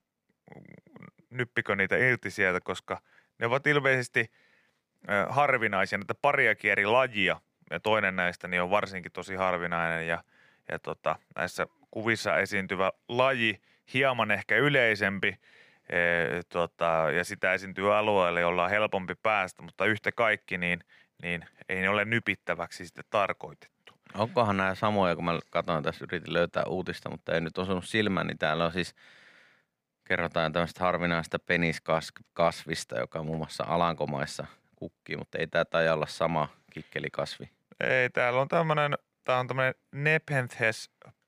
nyppikö niitä irti sieltä, koska ne ovat ilmeisesti harvinaisia, että pariakin eri lajia ja toinen näistä niin on varsinkin tosi harvinainen ja, ja tota, näissä kuvissa esiintyvä laji hieman ehkä yleisempi e, tota, ja sitä esiintyy alueelle jolla on helpompi päästä, mutta yhtä kaikki niin, niin ei ne ole nypittäväksi sitä tarkoitettu. Onkohan nämä samoja, kun mä katson, tässä yritin löytää uutista, mutta ei nyt osunut silmään, niin täällä on siis kerrotaan tämmöistä harvinaista peniskasvista, joka muun muassa Alankomaissa kukki, mutta ei tämä tajaa sama kikkelikasvi. Ei, täällä on tämmönen, tää on tämmönen Nepenthes